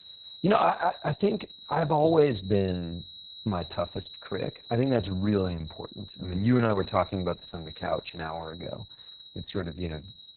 You know, I, I think I've always been my toughest critic. I think that's really important. I mean, you and I were talking about this on the couch an hour ago. It's sort of, you know,